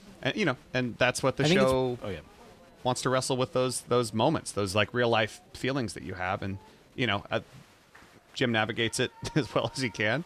And, you know, and that's what the I show oh, yeah. wants to wrestle with those, those moments, those like real life feelings that you have. And, you know, uh, Jim navigates it as well as he can.